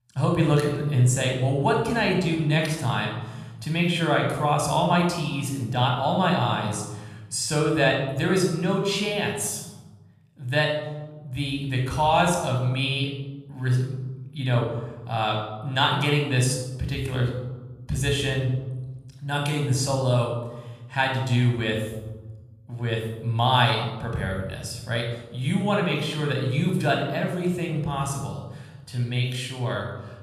I hope you look at and say well what can I do next time to make sure I cross all my T's and dot all my I's so that there is no chance that the the cause of me you know uh, not getting this particular position not getting the solo had to do with with my preparedness right you want to make sure that you've done everything possible to make sure